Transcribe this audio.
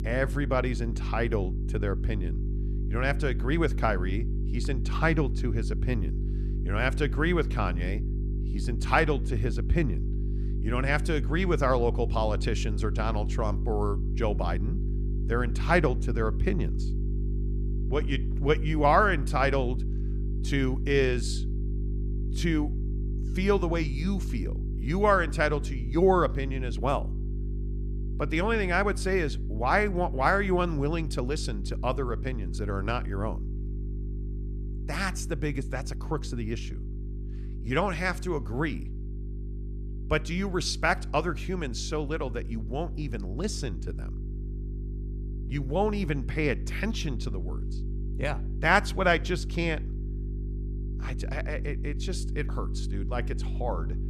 Everybody's entitled to their opinion. You don't have to agree with Kyrie. He's entitled to his opinion. You don't have to agree with Kanye. He's entitled to his opinion. You don't have to agree with our local politicians or Donald Trump or Joe Biden. They're entitled to their opinions. What you what you are entitled to is to feel the way you feel. You are entitled to your opinion as well. But the only thing I would say is why? Why are you unwilling to listen to other opinions that are not your own? That's the biggest. That's a crux of the issue. You don't have to agree. But do you respect other humans so little that you won't even listen to them? You won't even pay attention to the words. Yeah, that's what I just can't. I. I it, it just it hurts, dude. Like it's hard,